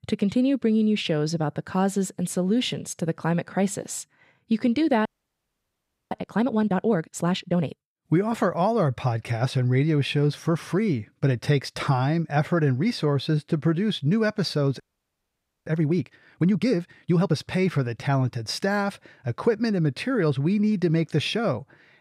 to continue bringing you shows about the causes and solutions to the climate crisis you can do that at climateone.org slash donate we offer all our podcasts and radio shows for free but it takes time effort and resources to produce new episodes every week when you give you'll help us pay for the talented staff equipment and materials we need to make the show